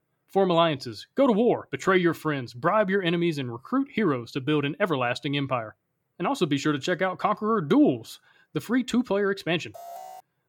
Form alliances, go to war, betray your friends, bribe your enemies and recruit heroes to build an everlasting empire. And also be sure to check out Conqueror Duels, the free 2 player expansion.